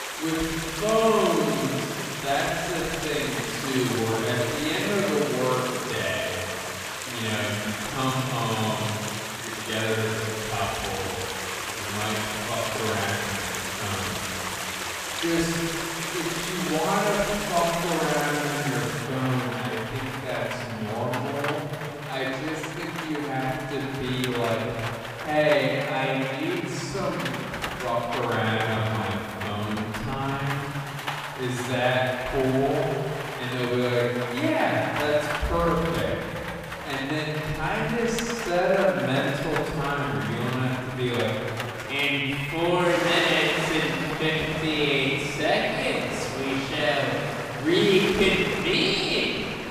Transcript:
with phones, that's the thing too, where at the end of the workday, you know, you come home, you're together as a couple, you might fuck around on your phone. Just if you want to fuck around on your phone, I think that's normal. I just think you have to be like, Hey, I need some fuck around on my phone time. Is that cool? And they'll be like, Yeah, that's perfect. And then kind of set a mental timer. You don't have to be like, In four minutes and 58 seconds, we shall reconvene.